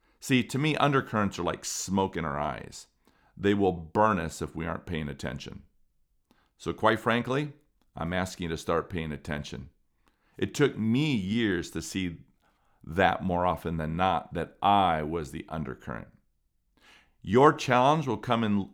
See, to me, undercurrents are like smoke in our eyes. They will burn us if we aren't paying attention. So, quite frankly, I'm asking you to start paying attention. It took me years to see that more often than not, that I was the undercurrent. Your challenge will come in